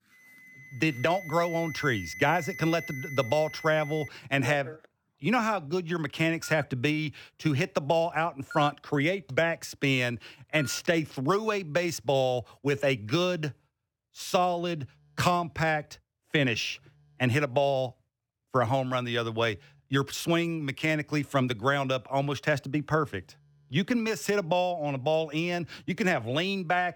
That don't grow on trees, guys that can let the, the ball travel and have, you know how good your mechanics have to be to hit the ball out in front, create backspin, and stay through a baseball with a good, solid, compact finish and hit a ball for a home run the other way. Your swing mechanically from the ground up almost has to be perfect. You can miss hit a ball on a ball in. You can have lean back.